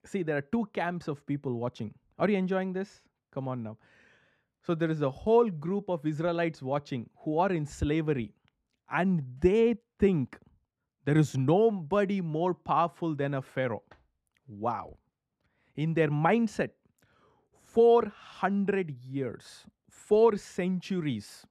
see, there are two camps of people watching. Are you enjoying this? Come on now. So, there is a whole group of Israelites watching who are in slavery, and they think there is nobody more powerful than a Pharaoh. Wow. In their mindset, 400 years, four centuries,